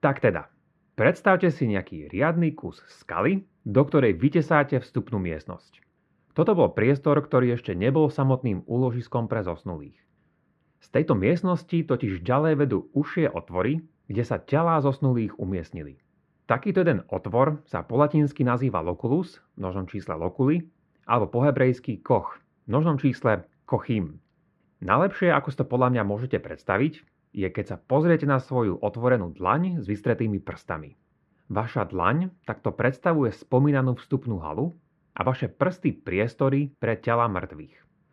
Tak teda: Predstavte si nejaký riadny kus skaly, do ktorej vytesáte vstupnú miestnosť. Toto bol priestor, ktorý ešte nebol samotným úložiskom pre zosnulých. Z tejto miestnosti totiž ďalej vedú ušie otvory, kde sa telá zosnulých umiestnili. Takýto jeden otvor sa po latinsky nazýva loculus, v množnom čísle loculi, alebo po hebrejsky koch, v množnom čísle kochím. Najlepšie, ako si to podľa mňa môžete predstaviť, je keď sa pozriete na svoju otvorenú dlaň s vystretými prstami. Vaša dlaň takto predstavuje spomínanú vstupnú halu a vaše prsty priestory pre tela mŕtvych.